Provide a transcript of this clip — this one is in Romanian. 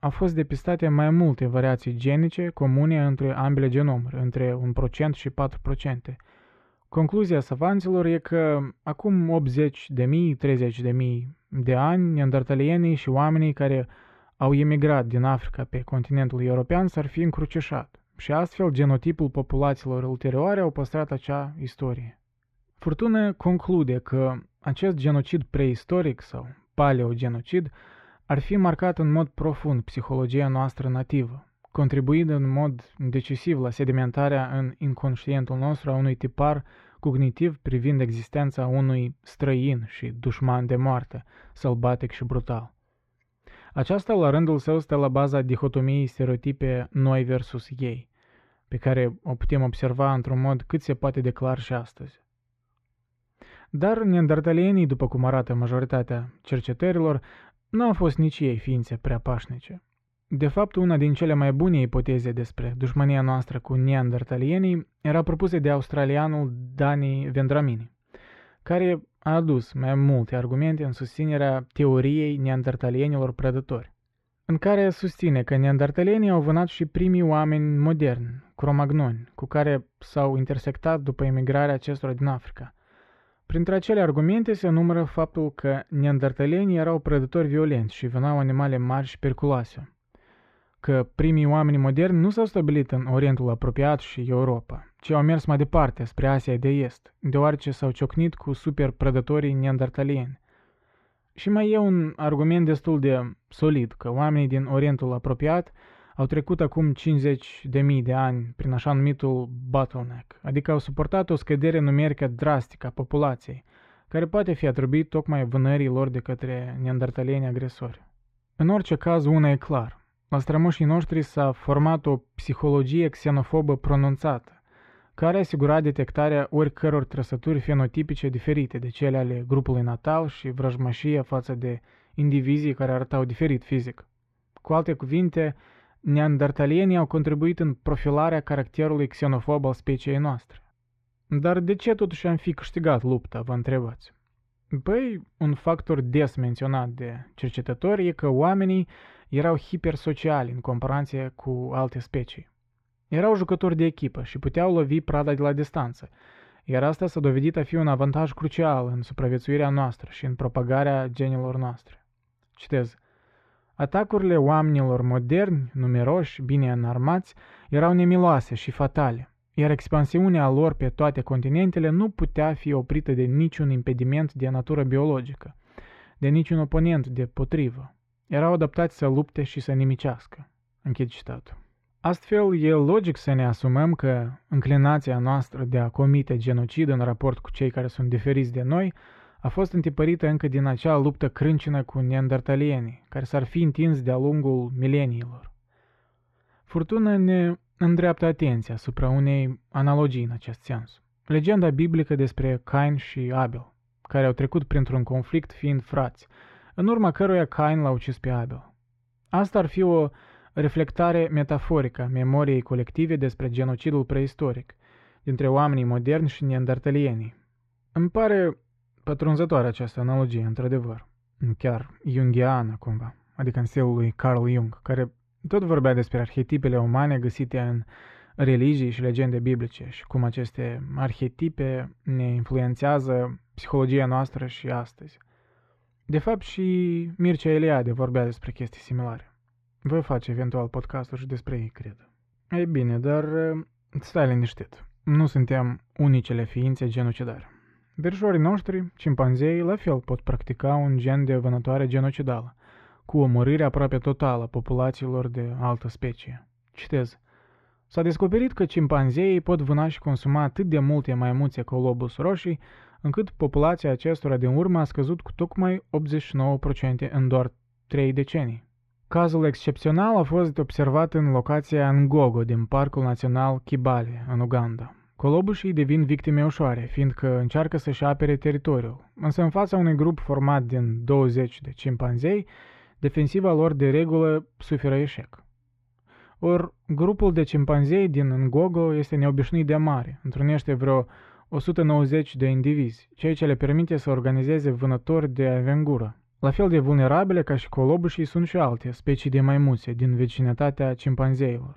au fost depistate mai multe variații genice comune între ambele genomuri, între 1% și 4%. Concluzia savanților e că acum 80 de mii, 30 de mii de ani, neandertalienii și oamenii care au emigrat din Africa pe continentul european s-ar fi încrucișat. Și astfel, genotipul populațiilor ulterioare au păstrat acea istorie. Furtune conclude că acest genocid preistoric sau paleogenocid ar fi marcat în mod profund psihologia noastră nativă, Contribuind în mod decisiv la sedimentarea în inconștientul nostru a unui tipar cognitiv privind existența unui străin și dușman de moarte, sălbatic și brutal. Aceasta, la rândul său stă la baza dihotomiei stereotipe noi versus ei, pe care o putem observa într-un mod cât se poate de clar și astăzi. Dar neandertalienii, după cum arată majoritatea cercetărilor, nu au fost nici ei ființe prea pașnice. De fapt, una din cele mai bune ipoteze despre dușmania noastră cu neandertalienii era propusă de australianul Dani Vendramini, care a adus mai multe argumente în susținerea teoriei neandertalienilor prădători, în care susține că neandertalienii au vânat și primii oameni moderni, cromagnoni, cu care s-au intersectat după emigrarea acestor din Africa. Printre acele argumente se numără faptul că neandertalienii erau prădători violenți și vânau animale mari și perculoase, că primii oameni moderni nu s-au stabilit în Orientul Apropiat și Europa, ci au mers mai departe, spre Asia de Est, deoarece s-au ciocnit cu superprădătorii neandertalieni. Și mai e un argument destul de solid că oamenii din Orientul Apropiat au trecut acum 50 de mii de ani prin așa numitul bottleneck, adică au suportat o scădere numerică drastică a populației, care poate fi atribuit tocmai vânării lor de către neandertalieni agresori. În orice caz, una e clar strămoșii noștri s-a format o psihologie xenofobă pronunțată, care asigura detectarea oricăror trăsături fenotipice diferite de cele ale grupului natal și vrăjmașia față de indivizii care arătau diferit fizic. Cu alte cuvinte, neandertalienii au contribuit în profilarea caracterului xenofob al speciei noastre. Dar de ce totuși am fi câștigat lupta, vă întrebați? Păi, un factor des menționat de cercetători e că oamenii erau hipersociali în comparație cu alte specii. Erau jucători de echipă și puteau lovi prada de la distanță, iar asta s-a dovedit a fi un avantaj crucial în supraviețuirea noastră și în propagarea genilor noastre. Citez. Atacurile oamenilor moderni, numeroși, bine înarmați, erau nemiloase și fatale iar expansiunea lor pe toate continentele nu putea fi oprită de niciun impediment de natură biologică, de niciun oponent de potrivă. Erau adaptați să lupte și să nimicească. Închid citatul. Astfel, e logic să ne asumăm că înclinația noastră de a comite genocid în raport cu cei care sunt diferiți de noi a fost întipărită încă din acea luptă crâncină cu neandertalienii, care s-ar fi întins de-a lungul mileniilor. Furtuna ne îndreaptă atenția asupra unei analogii în acest sens. Legenda biblică despre Cain și Abel, care au trecut printr-un conflict fiind frați, în urma căruia Cain l-a ucis pe Abel. Asta ar fi o reflectare metaforică a memoriei colective despre genocidul preistoric dintre oamenii moderni și neandertalienii. Îmi pare pătrunzătoare această analogie, într-adevăr. Chiar Jungian, cumva, adică în selul lui Carl Jung, care tot vorbea despre arhetipele umane găsite în religii și legende biblice și cum aceste arhetipe ne influențează psihologia noastră și astăzi. De fapt, și Mircea Eliade vorbea despre chestii similare. Vă face eventual podcasturi și despre ei, cred. Ei bine, dar stai liniștit. Nu suntem unicele ființe genocidare. Virșorii noștri, cimpanzei, la fel pot practica un gen de vânătoare genocidală, cu o aproape totală a populațiilor de altă specie. Citez. S-a descoperit că cimpanzei pot vâna și consuma atât de multe mai colobus colobus roșii, încât populația acestora din urmă a scăzut cu tocmai 89% în doar 3 decenii. Cazul excepțional a fost observat în locația Ngogo din Parcul Național Kibale, în Uganda. Colobușii devin victime ușoare, fiindcă încearcă să-și apere teritoriul. Însă în fața unui grup format din 20 de cimpanzei, defensiva lor de regulă suferă eșec. Or, grupul de cimpanzei din Ngogo este neobișnuit de mare, întrunește vreo 190 de indivizi, ceea ce le permite să organizeze vânători de avengură. La fel de vulnerabile ca și colobușii sunt și alte specii de maimuțe din vecinătatea